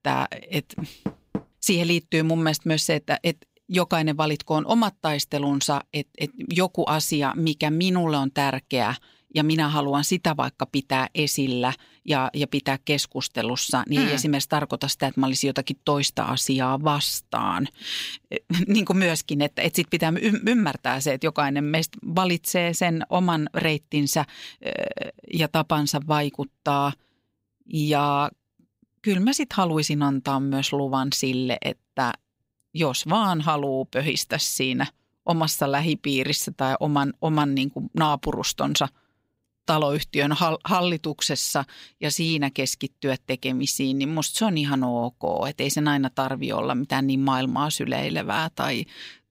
että, siihen liittyy mun mielestä myös se, että, että, jokainen valitkoon omat taistelunsa, että, että joku asia, mikä minulle on tärkeä, ja minä haluan sitä vaikka pitää esillä ja, ja pitää keskustelussa, niin hmm. esimerkiksi tarkoita sitä, että mä olisin jotakin toista asiaa vastaan. niin kuin myöskin, että, että sit pitää ymmärtää se, että jokainen meistä valitsee sen oman reittinsä ja tapansa vaikuttaa. Ja kyllä, mä sit haluaisin antaa myös luvan sille, että jos vaan haluaa pöhistä siinä omassa lähipiirissä tai oman, oman niin naapurustonsa taloyhtiön hallituksessa ja siinä keskittyä tekemisiin, niin minusta se on ihan ok, että ei sen aina tarvi olla – mitään niin maailmaa syleilevää tai,